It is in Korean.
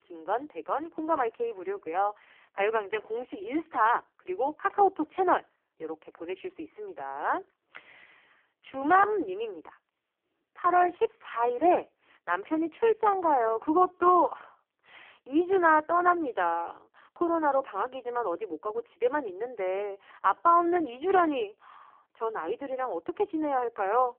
긴건 100원 콩가마이케이 무료고요. 가요 광장 공식 인스타 그리고 카카오톡 채널. 요렇게 보내실 수 있습니다. 주맘님입니다. 8월 14일에 남편이 출장가요. 그것도 2주나 떠납니다. 코로나로 방학이지만 어디 못 가고 집에만 있는데 아빠 없는 2주라니, 전 아이들이랑 어떻게 지내야 할까요?